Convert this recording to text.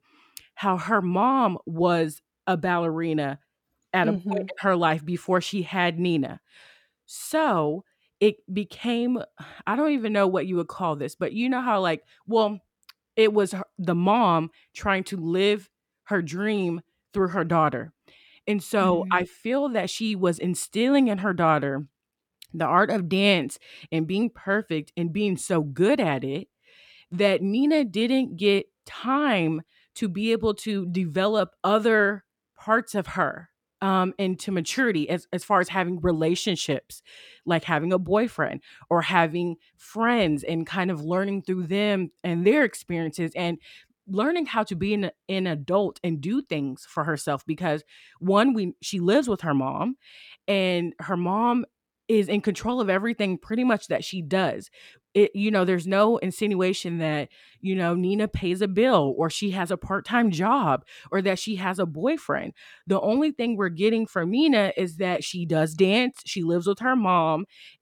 how her mom was a ballerina at mm-hmm. a point in her life before she had Nina. So it became, I don't even know what you would call this, but you know how, like, well, it was her, the mom trying to live her dream through her daughter. And so mm-hmm. I feel that she was instilling in her daughter the art of dance and being perfect and being so good at it that Nina didn't get time to be able to develop other parts of her um into maturity as as far as having relationships like having a boyfriend or having friends and kind of learning through them and their experiences and learning how to be an, an adult and do things for herself because one we she lives with her mom and her mom is in control of everything pretty much that she does it, you know there's no insinuation that you know nina pays a bill or she has a part-time job or that she has a boyfriend the only thing we're getting from nina is that she does dance she lives with her mom